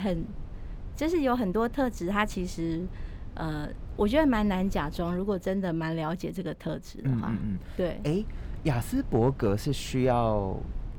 很，就是有很多特质，他其实呃，我觉得蛮难假装。如果真的蛮了解这个特质的话，嗯嗯嗯对，哎、欸，雅斯伯格是需要。